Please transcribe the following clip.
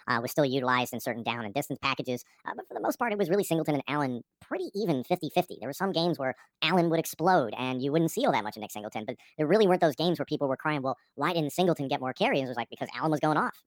uh, was still utilized in certain down and distance packages uh, but for the most part it was really singleton and allen pretty even 50-50 there were some games where Allen would explode and you wouldn't see all that much of Nick Singleton, but there really weren't those games where people were crying, Well, why didn't Singleton get more carries? It was like because Allen was going off